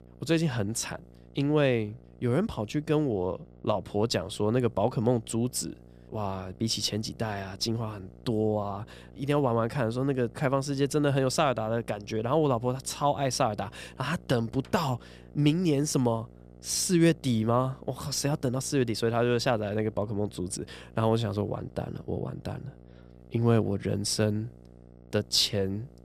我最近很惨，因为。有人跑去跟我老婆讲说，那个宝可梦珠子，哇，比起前几代啊，进化很多啊，一定要玩玩看。说那个开放世界真的很有塞尔达的感觉。然后我老婆她超爱塞尔达然后她等不到明年什么四月底吗？我靠，谁要等到四月底？所以她就下载那个宝可梦珠子。然后我想说，完蛋了，我完蛋了，因为我人生的前